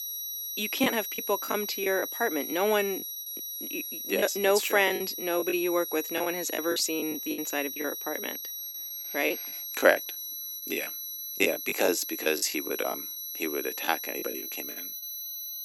you can't have people come to your apartment no one no, yes, no friend, true. nobody you work with, no one has ever seen the inside of your apartment right correct yeah yeah because because he would um he would attack anybody who came in,